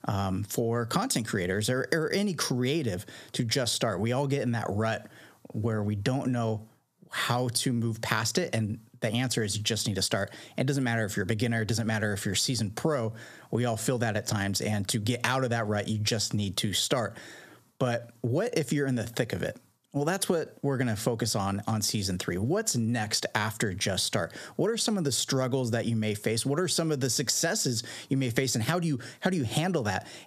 for content creators or, or any creative to just start. We all get in that rut. Where we don't know how to move past it. And the answer is you just need to start. It doesn't matter if you're a beginner, it doesn't matter if you're seasoned pro. We all feel that at times. And to get out of that rut, you just need to start. But what if you're in the thick of it? Well, that's what we're going to focus on on season three. What's next after just start? What are some of the struggles that you may face? What are some of the successes you may face? And how do you, how do you handle that?